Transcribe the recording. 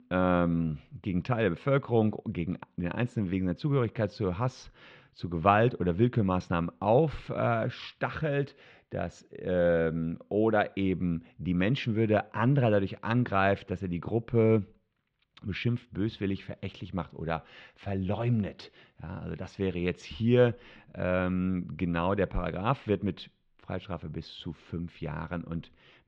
gegen Teile der Bevölkerung, gegen den Einzelnen wegen seiner Zugehörigkeit zu Hass, zu Gewalt oder Willkürmaßnahmen aufstachelt, äh, ähm, oder eben die Menschenwürde anderer dadurch angreift, dass er die Gruppe, beschimpft, böswillig, verächtlich macht oder verleumdet. Ja, also das wäre jetzt hier ähm, genau der Paragraph wird mit Freistrafe bis zu fünf Jahren und